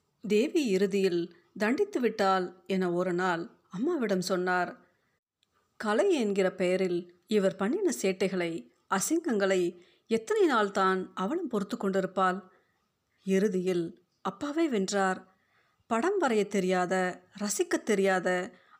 தேவி இறுதியில் தண்டித்து விட்டாள் என ஒரு நாள் அம்மாவிடம் சொன்னார் கலை என்கிற பெயரில் இவர் பண்ணின சேட்டைகளை அசிங்கங்களை எத்தனை நாள்தான் அவளும் பொறுத்து கொண்டிருப்பாள் இறுதியில் அப்பாவே வென்றார் படம் வரையத் தெரியாத ரசிக்கத் தெரியாத